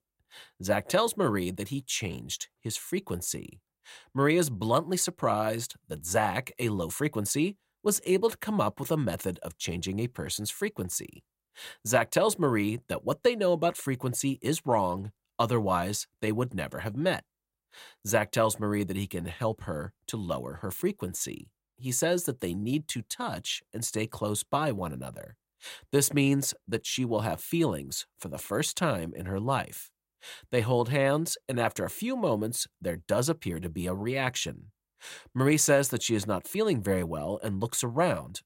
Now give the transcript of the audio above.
Zach tells Marie that he changed his frequency. Marie is bluntly surprised that Zach, a low frequency, was able to come up with a method of changing a person's frequency. Zach tells Marie that what they know about frequency is wrong, otherwise, they would never have met. Zach tells Marie that he can help her to lower her frequency. He says that they need to touch and stay close by one another. This means that she will have feelings for the first time in her life. They hold hands, and after a few moments, there does appear to be a reaction. Marie says that she is not feeling very well and looks around,